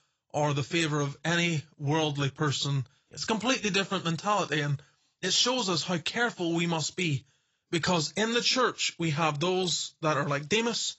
or the favor of any worldly person. It's a completely different mentality, and it shows us how careful we must be, because in the church we have those that are like Demas,